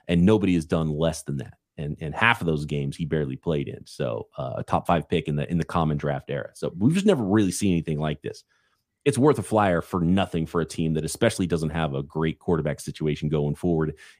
And nobody has done less than that. And and half of those games he barely played in. So a uh, top five pick in the in the common draft era. So we've just never really seen anything like this. It's worth a flyer for nothing for a team that especially doesn't have a great quarterback situation going forward